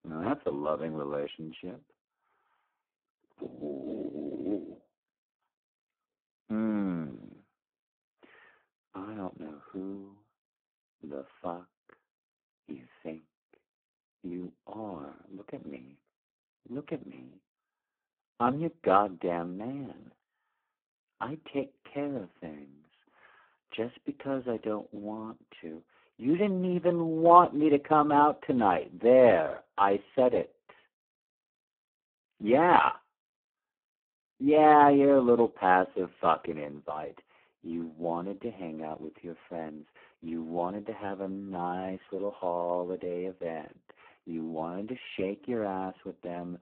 Now, that's a loving relationship. Hmm oh. I don't know who the fuck you think you are. Look at me. Look at me. I'm your goddamn man. I take care of things. Just because I don't want to. You didn't even want me to come out tonight. There, I said it. Yeah. Yeah, you're a little passive fucking invite. You wanted to hang out with your friends. You wanted to have a nice little holiday event. You wanted to shake your ass with them